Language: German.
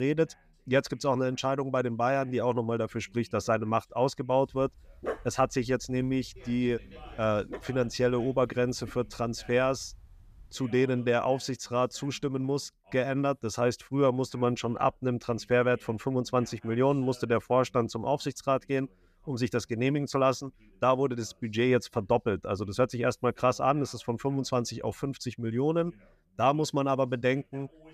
Jetzt gibt es auch eine Entscheidung bei den Bayern, die auch nochmal dafür spricht, dass seine Macht ausgebaut wird. Es hat sich jetzt nämlich die äh, finanzielle Obergrenze für Transfers, zu denen der Aufsichtsrat zustimmen muss, geändert. Das heißt, früher musste man schon ab einem Transferwert von 25 Millionen, musste der Vorstand zum Aufsichtsrat gehen, um sich das genehmigen zu lassen. Da wurde das Budget jetzt verdoppelt. Also das hört sich erstmal krass an. Es ist von 25 auf 50 Millionen. Da muss man aber bedenken,